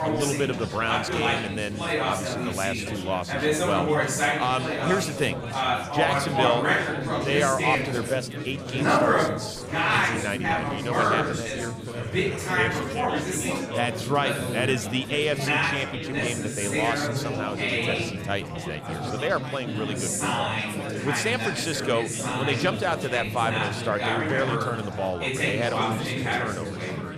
a little bit of the browns game and then obviously the last two losses as well um, here's the thing jacksonville they are off to their best eight game start since nineteen ninety nine. Do you know what happened that year for them? AFC Championship Tom. Crawford. That's right. That is the AFC Championship game that they lost somehow to the Tennessee Titans that year. So they are playing really good football. With San Francisco, when they jumped out to that five and zero start, they were barely turning the ball over. They had only two turnovers.